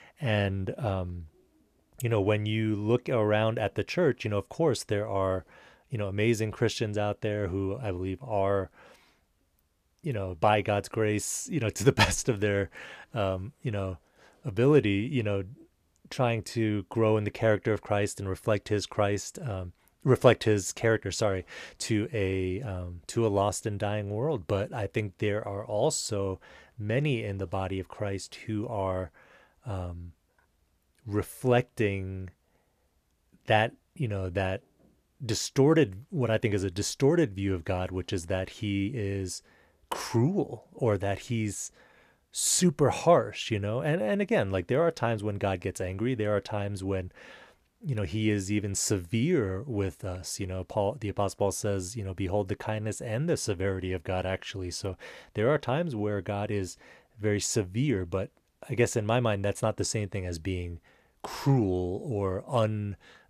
And, um, you know, when you look around at the church, you know, of course there are, you know, amazing Christians out there who I believe are you know by God's grace you know to the best of their um you know ability you know trying to grow in the character of Christ and reflect his Christ um reflect his character sorry to a um to a lost and dying world but i think there are also many in the body of Christ who are um reflecting that you know that distorted what i think is a distorted view of God which is that he is cruel or that he's super harsh, you know. And and again, like there are times when God gets angry. There are times when, you know, he is even severe with us. You know, Paul the Apostle Paul says, you know, behold the kindness and the severity of God actually. So there are times where God is very severe, but I guess in my mind that's not the same thing as being cruel or